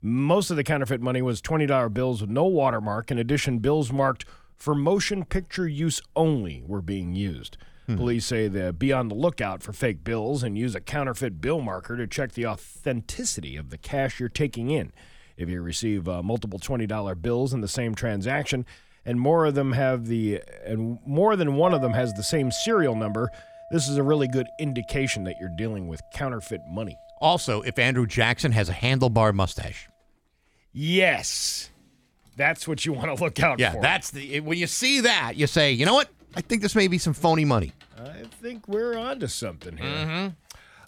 Most of the counterfeit money was $20 bills with no watermark. In addition, bills marked for motion picture use only were being used. Police say the be on the lookout for fake bills and use a counterfeit bill marker to check the authenticity of the cash you're taking in. if you receive uh, multiple $20 bills in the same transaction and more of them have the and more than one of them has the same serial number, this is a really good indication that you're dealing with counterfeit money. also, if andrew jackson has a handlebar mustache. yes. that's what you want to look out yeah, for. yeah, that's the. when you see that, you say, you know what, i think this may be some phony money i think we're on to something here mm-hmm.